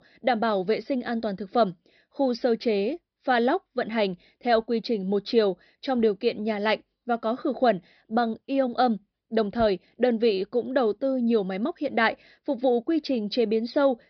đảm bảo vệ sinh an toàn thực phẩm, khu sơ chế, pha lóc vận hành theo quy trình một chiều trong điều kiện nhà lạnh, và có khử khuẩn bằng ion âm. Đồng thời, đơn vị cũng đầu tư nhiều máy móc hiện đại, phục vụ quy trình chế biến sâu